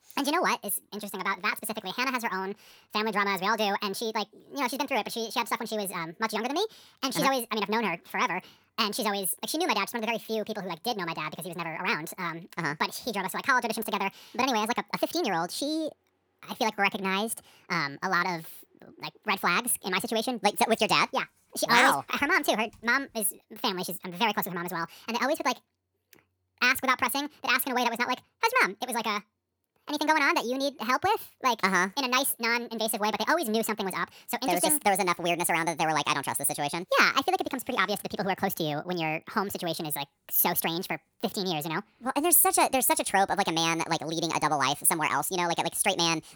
And you know what is interesting about that specifically, Hannah has her own family drama as we all do, and she like, you know, she's been through it, but she she had stuff when she was um much younger than me, and she's uh-huh. always, I mean, I've known her forever. And she's always like, she knew my dad. She's one of the very few people who like did know my dad because he was never around. Um, uh-huh. But he drove us to like college auditions together. But anyway, as like a 15 a year old, she, I feel like, recognized um, a lot of like red flags in my situation. Like so with your dad? Yeah. She wow. always, her mom too. Her mom is family. She's, I'm very close with her mom as well. And they always would like, Ask without pressing. That ask in a way that was not like, "How's your mom?" It was like a, "Anything going on that you need help with?" Like, uh huh. In a nice, non-invasive way, but they always knew something was up. So interesting. There was, just, there was enough weirdness around it. That they were like, "I don't trust this situation." Yeah, I feel like it becomes pretty obvious to the people who are close to you when your home situation is like so strange for fifteen years. You know. Well, and there's such a there's such a trope of like a man like leading a double life somewhere else, you know, like a like straight man